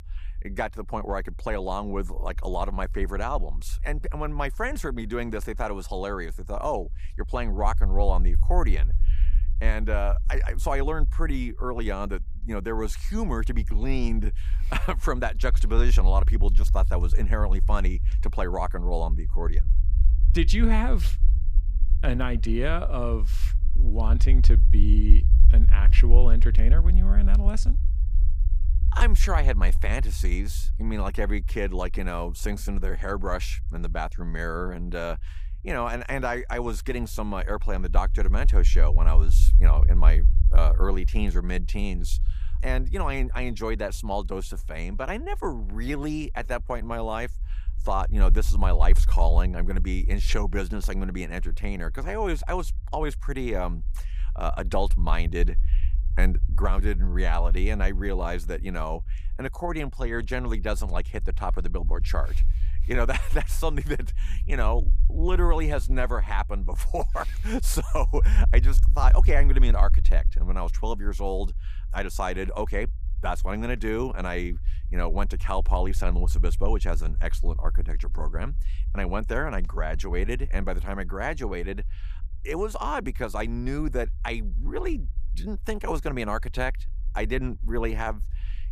uh, it got to the point where i could play along with like a lot of my favorite albums and, and when my friends heard me doing this they thought it was hilarious they thought oh you're playing rock and roll on the accordion and uh, I, I, so i learned pretty early on that you know there was humor to be gleaned from that juxtaposition a lot of people just thought that was inherently funny to play rock and roll on the accordion did you have an idea of wanting to be an actual entertainer when you were an adolescent I'm sure I had my fantasies, I mean like every kid like you know sinks into their hairbrush in the bathroom mirror and uh, you know and and i I was getting some uh, airplay on the Doctor Demento show when I was you know in my uh, early teens or mid teens, and you know I, I enjoyed that small dose of fame, but I never really at that point in my life thought you know this is my life's calling i'm going to be in show business i'm going to be an entertainer because i always I was always pretty um, uh, adult minded and grounded in reality and i realized that you know an accordion player generally doesn't like hit the top of the billboard chart you know that that's something that you know literally has never happened before so i just thought okay i'm going to be an architect and when i was 12 years old i decided okay that's what i'm going to do and i you know went to cal poly san luis obispo which has an excellent architecture program and i went there and i graduated and by the time i graduated it was odd because I knew that I really didn't think I was going to be an architect. I didn't really have,